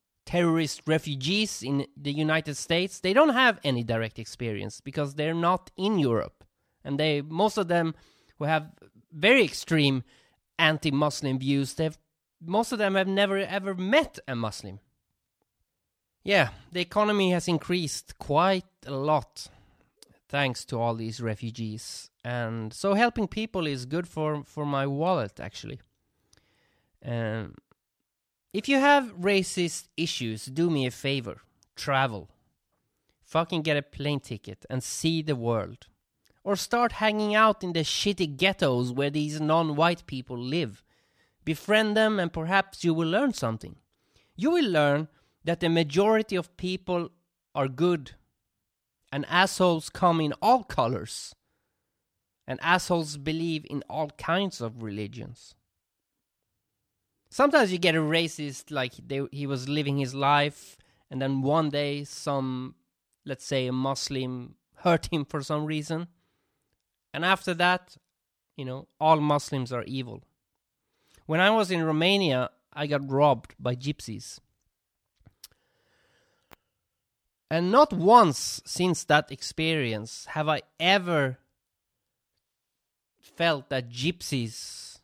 terrorist refugees in the United States, they don't have any direct experience, because they're not in Europe. And they, most of them who have very extreme anti-Muslim views, they've, most of them have never, ever met a Muslim yeah the economy has increased quite a lot thanks to all these refugees and so helping people is good for, for my wallet actually. Um, if you have racist issues do me a favor travel fucking get a plane ticket and see the world or start hanging out in the shitty ghettos where these non white people live befriend them and perhaps you will learn something you will learn. That the majority of people are good and assholes come in all colors and assholes believe in all kinds of religions. Sometimes you get a racist, like they, he was living his life, and then one day, some, let's say, a Muslim, hurt him for some reason. And after that, you know, all Muslims are evil. When I was in Romania, I got robbed by gypsies. And not once since that experience have I ever felt that gypsies